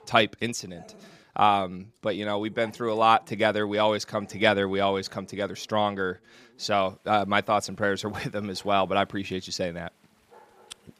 type incident um, but you know we've been through a lot together we always come together we always come together stronger so uh, my thoughts and prayers are with them as well but i appreciate you saying that